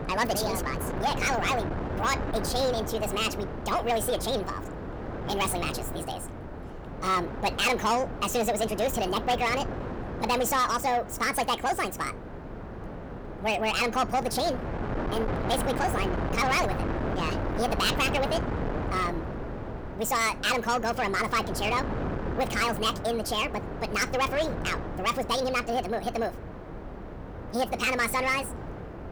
i love the, the chain um, spots yeah kyle o'reilly brought a chain into this match we don't really see a chain involved in wrestling matches these days um, but adam cole as soon as it was introduced hit a neckbreaker on it but then we saw also spots like that clothesline spot where where Adam Cole pulled the chain and basically clotheslined Kyle O'Reilly with it. Yeah, he hit the backcracker with it. Um, we saw Adam Cole go for a modified concerto with Kyle's neck in the chair, but but knocked the referee out. The ref was begging him not to hit the move, hit the move. He hits the Panama Sunrise.